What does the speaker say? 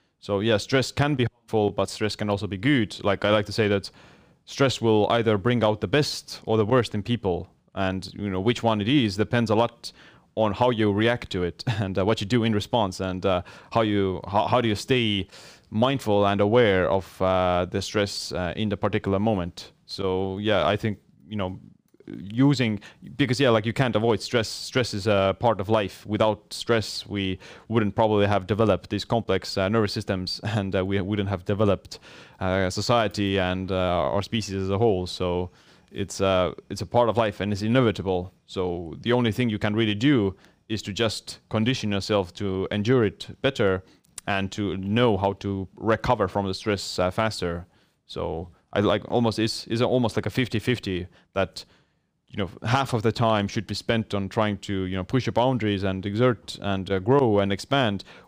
So yeah stress can be harmful but stress can also be good like i like to say that stress will either bring out the best or the worst in people and you know which one it is depends a lot on how you react to it and uh, what you do in response and uh, how you how, how do you stay mindful and aware of uh, the stress uh, in the particular moment so yeah i think you know using because yeah like you can't avoid stress stress is a part of life without stress we wouldn't probably have developed these complex uh, nervous systems and uh, we wouldn't have developed uh, society and uh, our species as a whole so it's uh, it's a part of life and it's inevitable so the only thing you can really do is to just condition yourself to endure it better and to know how to recover from the stress uh, faster so I like almost is almost like a 50 50 that you know, half of the time should be spent on trying to, you know, push your boundaries and exert and uh, grow and expand,